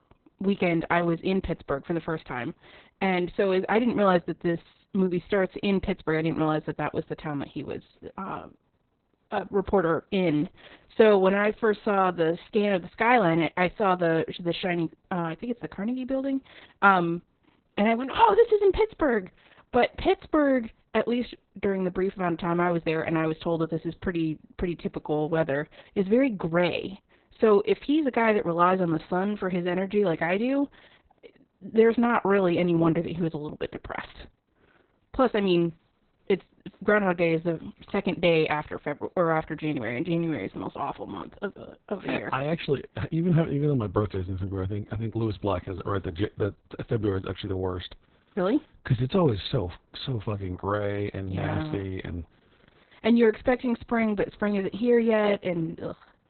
weekend I was in Pittsburgh for the first time, and so as I didn't realize that this movie starts in Pittsburgh, I didn't realize that that was the town that he was. uh a reporter in so when i first saw the scan of the skyline i saw the the shiny uh, i think it's the carnegie building um and i went oh this is in pittsburgh but pittsburgh at least during the brief amount of time i was there and i was told that this is pretty pretty typical weather is very gray so if he's a guy that relies on the sun for his energy like i do there's not really any wonder that he was a little bit depressed plus i mean it's Groundhog Day is the second day after February or after January, and January is the most awful month of the of the I, year. I actually even have even though my birthday is in February, I think I think Louis Black has it right that J, that February is actually the worst. Really? Because it's always so so fucking gray and yeah. nasty, and and you're expecting spring, but spring isn't here yet, and ugh.